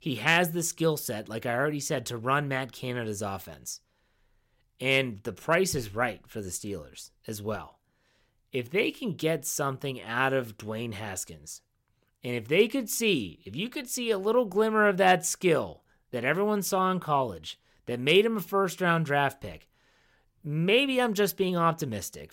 He has the skill set, like I already said, to run Matt Canada's offense. And the price is right for the Steelers as well. If they can get something out of Dwayne Haskins, and if they could see, if you could see a little glimmer of that skill that everyone saw in college that made him a first round draft pick. Maybe I'm just being optimistic.